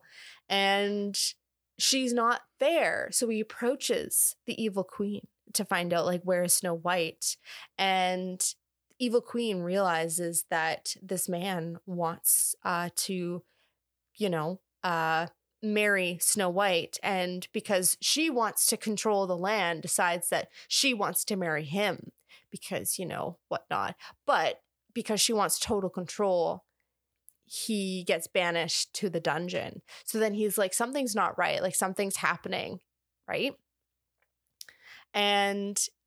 and she's not there so he approaches the evil queen to find out like where is snow white and evil queen realizes that this man wants uh to you know uh marry snow white and because she wants to control the land decides that she wants to marry him because you know whatnot, but because she wants total control, he gets banished to the dungeon. So then he's like, something's not right. Like something's happening, right? And